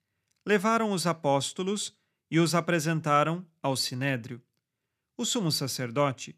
levaram os apóstolos e os apresentaram ao sinédrio o sumo sacerdote